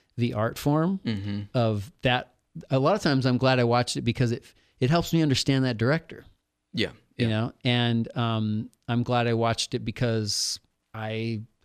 the art form mm-hmm. of that. A lot of times, I'm glad I watched it because it it helps me understand that director. Yeah, you yeah. know, and um, I'm glad I watched it because I